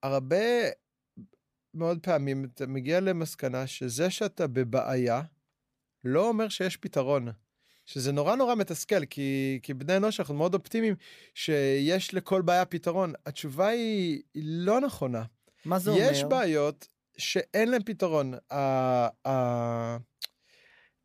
מאוד פעמים אתה מגיע למסקנה שזה שאתה בבעיה לא אומר שיש פתרון שזה נורא נורא מתסכל כי כי בני אנוש אנחנו מאוד אופטימיים שיש לכל בעיה פתרון התשובה היא, היא לא נכונה מה זה יש אומר? בעיות שאין להם פתרון. ה- ה-